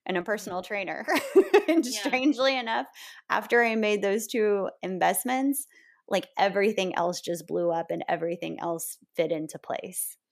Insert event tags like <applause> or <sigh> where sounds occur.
and a personal mm-hmm. trainer. <laughs> and yeah. strangely enough, after I made those two investments, like everything else just blew up and everything else fit into place.